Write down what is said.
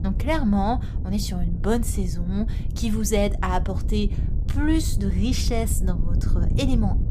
Donc clairement, on est sur une bonne saison qui vous aide à apporter plus de richesse dans votre élément